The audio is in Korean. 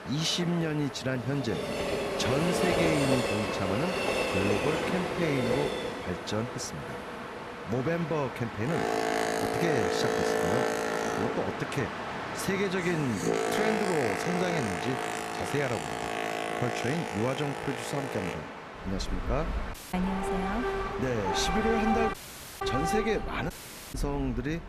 20년이 지난 현재 전 세계인이 동참하는 글로벌 캠페인으로 발전했습니다. 모벤버 캠페인은 어떻게 시작됐을까요? 그리고 또 어떻게 세계적인 트렌드로 성장했는지 자세히 알아봅니다. 컬처인 유아정 프로듀서 함께합니다. 안녕하십니까? 안녕하세요. 네, 11월 한달 전 세계 많은 남성들이